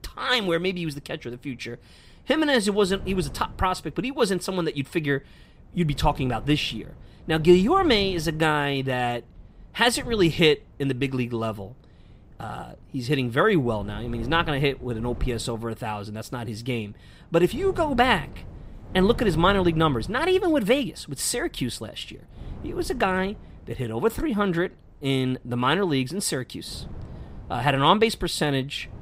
time where maybe he was the catcher of the future. Jimenez, it wasn't—he was a top prospect, but he wasn't someone that you'd figure you'd be talking about this year. Now, Guillorme is a guy that hasn't really hit in the big league level. Uh, he's hitting very well now. I mean, he's not going to hit with an OPS over a thousand. That's not his game. But if you go back and look at his minor league numbers, not even with Vegas, with Syracuse last year, he was a guy that hit over three hundred in the minor leagues in Syracuse. Uh, had an on base percentage